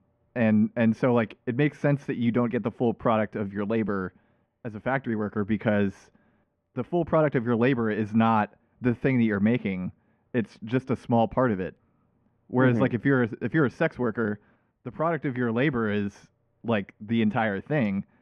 and And so, like it makes sense that you don't get the full product of your labor as a factory worker, because the full product of your labor is not the thing that you're making; it's just a small part of it whereas mm-hmm. like if you're if you're a sex worker, the product of your labor is like the entire thing,